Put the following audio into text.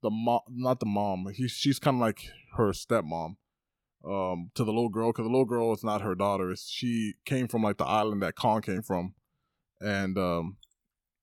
the mom not the mom he- she's kind of like her stepmom um to the little girl because the little girl is not her daughter it's she came from like the island that kong came from and um